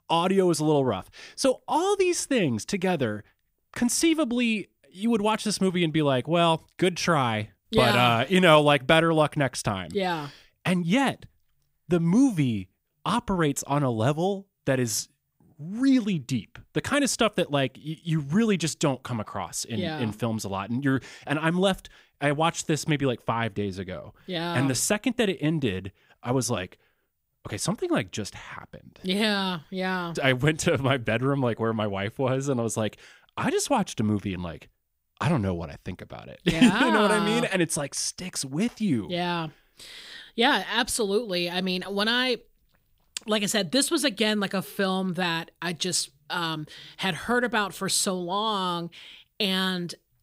audio is a little rough. So all these things together, conceivably, you would watch this movie and be like, well, good try, but yeah. uh, you know, like better luck next time. Yeah. And yet the movie, Operates on a level that is really deep. The kind of stuff that, like, y- you really just don't come across in, yeah. in films a lot. And you're, and I'm left, I watched this maybe like five days ago. Yeah. And the second that it ended, I was like, okay, something like just happened. Yeah. Yeah. I went to my bedroom, like, where my wife was, and I was like, I just watched a movie and, like, I don't know what I think about it. Yeah. you know what I mean? And it's like, sticks with you. Yeah. Yeah. Absolutely. I mean, when I, like I said, this was again like a film that I just um had heard about for so long. And